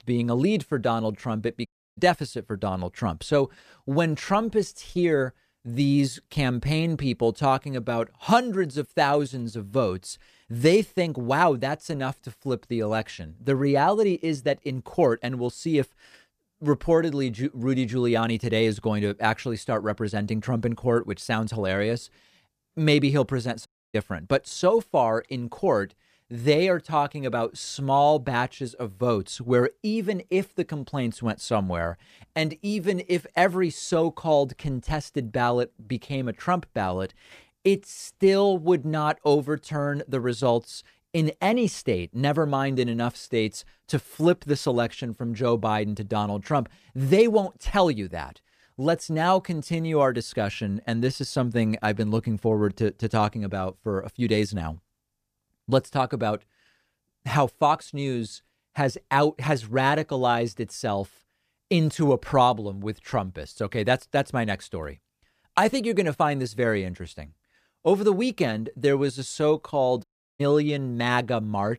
being a lead for Donald Trump. It became deficit for Donald Trump. So when Trumpists hear these campaign people talking about hundreds of thousands of votes, they think, wow, that's enough to flip the election. The reality is that in court, and we'll see if reportedly Rudy Giuliani today is going to actually start representing Trump in court, which sounds hilarious. Maybe he'll present something different. But so far in court, they are talking about small batches of votes where even if the complaints went somewhere, and even if every so called contested ballot became a Trump ballot, it still would not overturn the results in any state, never mind in enough states to flip this election from Joe Biden to Donald Trump. They won't tell you that let's now continue our discussion and this is something i've been looking forward to, to talking about for a few days now let's talk about how fox news has out has radicalized itself into a problem with trumpists okay that's that's my next story i think you're going to find this very interesting over the weekend there was a so-called million maga